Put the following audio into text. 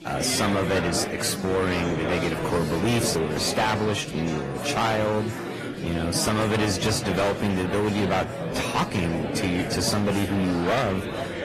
uh, some of it is exploring the negative core beliefs that were established when you were a child you know some of it is just developing the ability about talking to you to somebody who you love